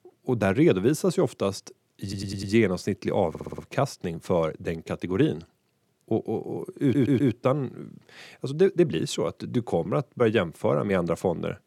och där redovisas ju oftast genomsnittlig avkastning för den kategorin. Och, och, och, utan... Alltså det, det blir så att du kommer att börja jämföra med andra fonder.